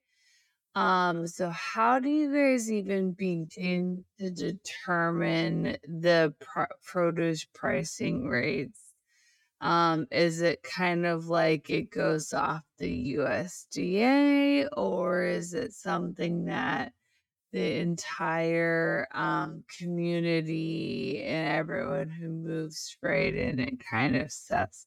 Um, so how do you guys even begin to determine the pr- produce pricing rates? Um, is it kind of like it goes off the USDA or is it something that the entire um, community and everyone who moves right in it kind of sets